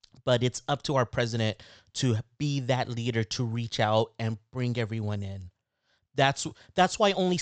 But it's up to our president to be that leader, to reach out and bring everyone in. That's that's why only